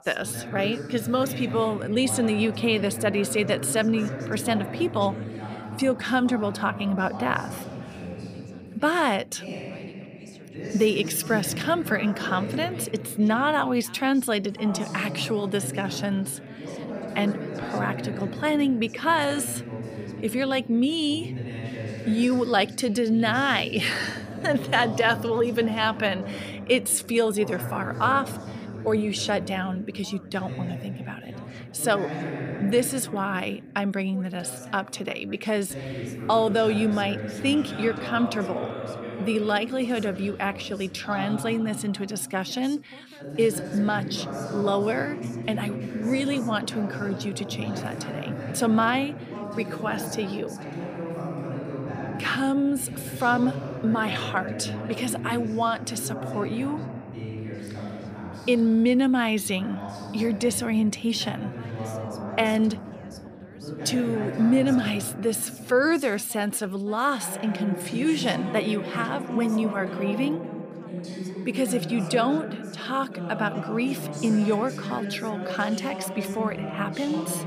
this, right? Because most people, at least in the UK, the studies say that 70% of people feel comfortable talking about death. But they express comfort and confidence. It's not always translated into actual discussions and practical planning because if you're like me, you like to deny that death will even happen. It feels either far off or you shut down because you don't want to think about it. So, this is why I'm bringing this up today because although you might think you're comfortable, the likelihood of you actually translating this into a discussion is much lower. And I really want to encourage you to change that today. So, my request to you. Comes from my heart because I want to support you in minimizing your disorientation and to minimize this further sense of loss and confusion that you have when you are grieving. Because if you don't talk about grief in your cultural context before it happens,